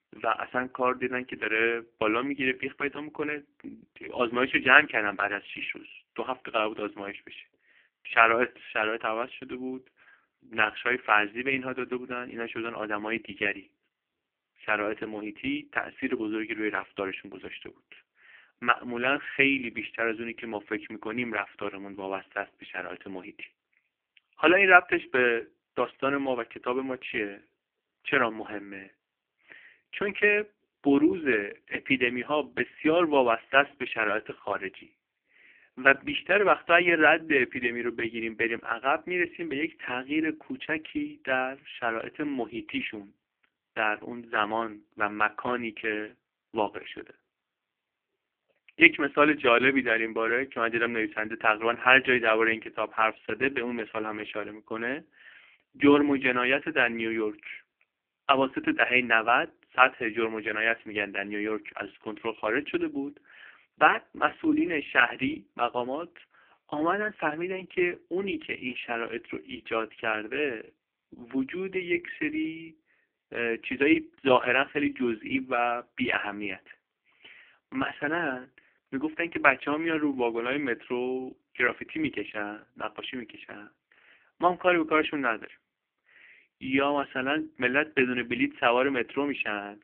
و اصلا کار دیدن که داره بالا میگیره بیخ پیدا میکنه آزمایش رو جمع کردن بعد از 6 روز دو هفته قرار بود آزمایش بشه شرایط شرایط عوض شده بود نقش های فرضی به اینها داده بودن اینها شدن آدمای دیگری شرایط محیطی تاثیر بزرگی روی رفتارشون گذاشته بود معمولا خیلی بیشتر از اونی که ما فکر میکنیم رفتارمون وابسته است به شرایط محیطی حالا این ربطش به داستان ما و کتاب ما چیه؟ چرا مهمه؟ چون که بروز اپیدمی ها بسیار وابسته است به شرایط خارجی و بیشتر وقتا اگه رد اپیدمی رو بگیریم بریم عقب میرسیم به یک تغییر کوچکی در شرایط محیطیشون در اون زمان و مکانی که واقع شده یک مثال جالبی در این باره که من دیدم نویسنده تقریبا هر جایی درباره این کتاب حرف زده به اون مثال هم اشاره میکنه جرم و جنایت در نیویورک اواسط دهه 90 سطح جرم و جنایت میگن در نیویورک از کنترل خارج شده بود بعد مسئولین شهری مقامات آمدن فهمیدن که اونی که این شرایط رو ایجاد کرده وجود یک سری چیزایی ظاهرا خیلی جزئی و بی اهمیت مثلا می گفتن که بچه ها میان رو واگن های مترو گرافیتی میکشن نقاشی میکشن ما هم کاری به کارشون نداریم یا مثلا ملت بدون بلیط سوار مترو میشن